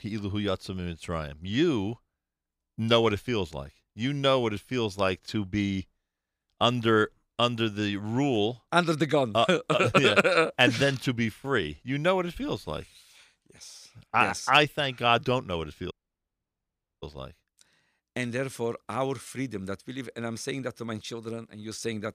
You know what it feels like. You know what it feels like to be under under the rule under the gun. uh, uh, yeah. And then to be free. You know what it feels like. Yes. I, yes. I thank God don't know what it feels like. And therefore our freedom that we live and I'm saying that to my children and you're saying